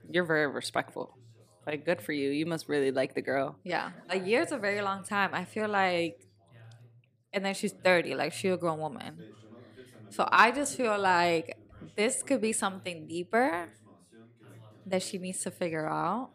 you're very respectful like good for you you must really like the girl yeah a year's a very long time i feel like and then she's 30 like she's a grown woman so i just feel like this could be something deeper that she needs to figure out